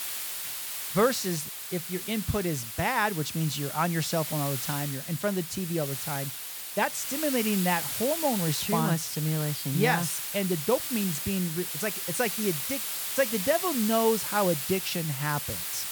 versus if your input is bad, which means you're on your cell phone all the time, you're in front of the TV all the time. That's stimulating that hormone response Too much stimulation yes yeah. and the dopamine is being re- it's like it's like the addict it's like the devil knows how addiction happens